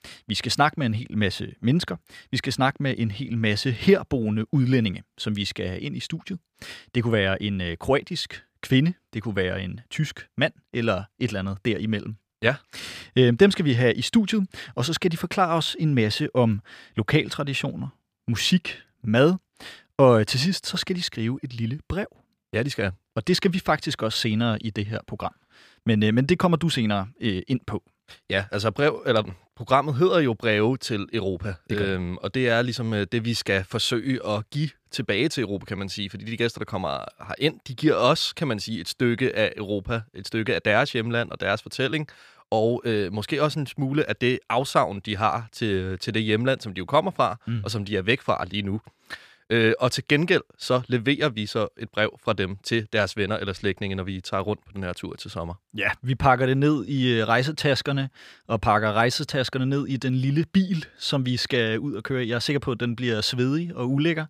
Vi skal snakke med en hel masse mennesker. Vi skal snakke med en hel masse herboende udlændinge, som vi skal have ind i studiet. Det kunne være en kroatisk kvinde, det kunne være en tysk mand eller et eller andet derimellem. Ja. Dem skal vi have i studiet, og så skal de forklare os en masse om traditioner, musik, mad. Og til sidst, så skal de skrive et lille brev. Ja, de skal. Og det skal vi faktisk også senere i det her program. Men men det kommer du senere ind på. Ja, altså brev, eller, programmet hedder jo Breve til Europa. Det øhm, og det er ligesom det, vi skal forsøge at give tilbage til Europa, kan man sige. Fordi de gæster, der kommer ind, de giver os, kan man sige, et stykke af Europa, et stykke af deres hjemland og deres fortælling. Og øh, måske også en smule af det afsavn, de har til, til det hjemland, som de jo kommer fra, mm. og som de er væk fra lige nu. Og til gengæld, så leverer vi så et brev fra dem til deres venner eller slægtninge, når vi tager rundt på den her tur til sommer. Ja, vi pakker det ned i rejsetaskerne og pakker rejsetaskerne ned i den lille bil, som vi skal ud og køre i. Jeg er sikker på, at den bliver svedig og ulækker.